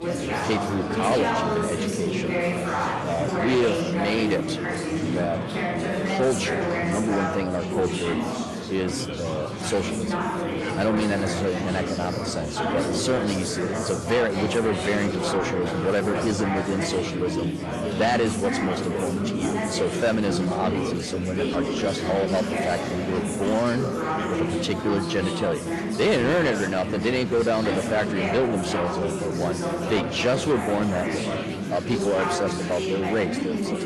uh, K through college even education, uh, we have made it that. The culture, the number one thing in our culture, is uh, socialism. I don't mean that necessarily in an economic sense, but uh, certainly you see it, it's a very whichever variant of socialism, whatever ism within socialism, that is what's most important to you. So feminism, obviously, some women are just all about the fact they were born with a particular genitalia. They didn't earn it or nothing. They didn't go down to the factory and build themselves a, a one. They just were born that way. Uh, people are obsessed about their race. They're